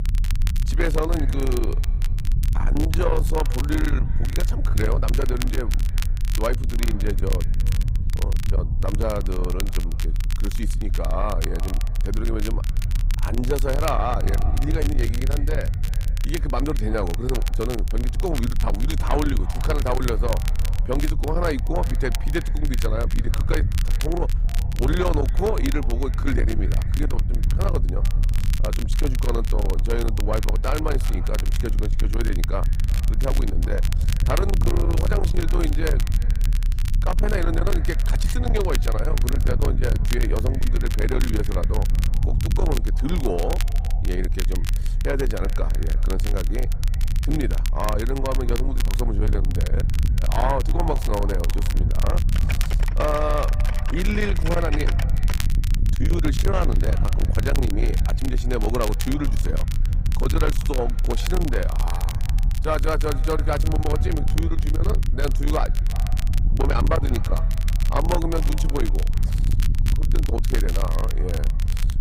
집에서는 그 앉아서 볼일을 보기가 참 그래요. 남자들은 이제 와이프들이 이제 저 어? 저 남자들은 좀 이렇게 그럴 수 있으니까 예좀 대두르게면 좀 앉아서 해라. 예일리가 있는 얘기긴 한데 이게 그 맘대로 되냐고. 그래서 저는 변기 뚜껑 위로 다 위로 다 올리고 두 칸을 다 올려서 변기 뚜껑 하나 있고 밑에 비대 뚜껑도 있잖아요. 비대 그까지 다, 통으로 올려놓고 일을 보고 글 내립니다. 그게 더좀 편하거든요. 아좀 지켜줄 거는 또 저희는 또 와이프하고 딸만 있으니까 좀 지켜줄 건 지켜줘야 되니까 그렇게 하고 있는데 다른 그 화장실도 이제 카페나 이런데는 이렇게 같이 쓰는 경우가 있잖아요. 그럴 때도 이제 뒤에 여성분들을 배려를 위해서라도 꼭 뚜껑을 이렇게 들고 예 이렇게 좀 해야 되지 않을까 예 그런 생각이 듭니다. 아 이런 거 하면 여성분들이 박수 한번 줘야 되는데 아 뜨거운 박수 나오네요. 좋습니다. 아119 하나님 두유를 싫어하는데 가끔 과장님이 아침 대신에 먹으라고 두유를 주세요. 거절할 수도 없고 싫은데 아자자자저 자, 이렇게 아침 못 먹었지? 두유를 주면은 내 두유가 몸에 안 받으니까 안 먹으면 눈치 보이고 그럴 땐또 어떻게 해야 되나? 예